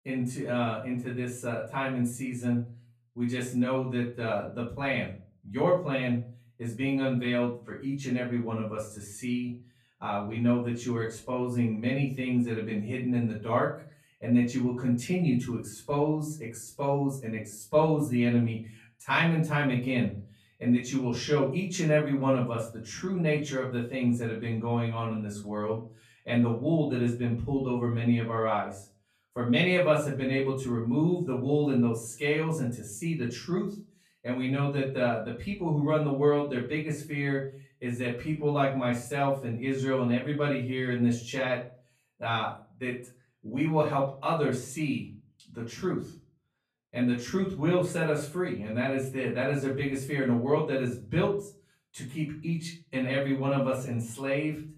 into uh, into this uh, time and season, we just know that uh, the plan, Your plan, is being unveiled for each and every one of us to see. Uh, we know that You are exposing many things that have been hidden in the dark and that you will continue to expose expose and expose the enemy time and time again and that you will show each and every one of us the true nature of the things that have been going on in this world and the wool that has been pulled over many of our eyes for many of us have been able to remove the wool in those scales and to see the truth and we know that the, the people who run the world their biggest fear is that people like myself and israel and everybody here in this chat uh, that we will help others see the truth. And the truth will set us free. And that is the, that is their biggest fear in a world that is built to keep each and every one of us enslaved